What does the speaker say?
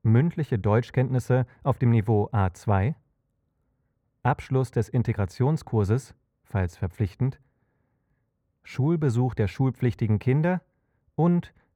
Mündliche Deutschkenntnisse auf dem Niveau A2 Abschluss des Integrationskurses, falls verpflichtend Schulbesuch der schulpflichtigen Kinder und